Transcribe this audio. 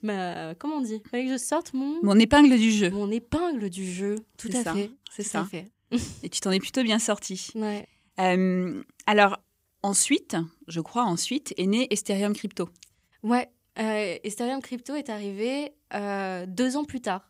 Ma, comment on dit Il fallait que je sorte mon... Mon épingle du jeu. Mon épingle du jeu, tout, à fait. tout à fait. c'est ça. et tu t'en es plutôt bien sorti. Ouais. Euh, alors ensuite, je crois ensuite est né Ethereum crypto. Ouais, Ethereum euh, crypto est arrivé euh, deux ans plus tard.